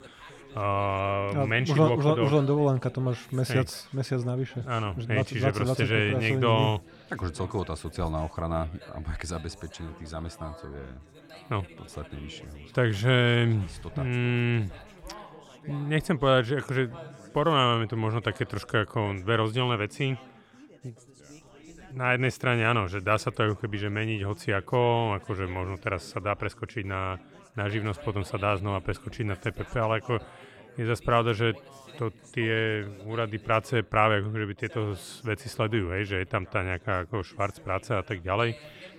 Uh, menší A už, dôchodok... už, už len dovolenka, to máš mesiac, hey. mesiac navyše. Áno, hey, čiže proste, že niekto... Akože celkovo tá sociálna ochrana alebo aké zabezpečenie tých zamestnancov je... No. Podstatne vyššie. Takže... M, nechcem povedať, že akože porovnávame tu možno také trošku ako dve rozdielne veci. Na jednej strane áno, že dá sa to ako keby že meniť hoci ako, že akože možno teraz sa dá preskočiť na, na, živnosť, potom sa dá znova preskočiť na TPP, ale ako je zase pravda, že to tie úrady práce práve ako keby tieto veci sledujú, hej? že je tam tá nejaká ako švarc práce a tak ďalej.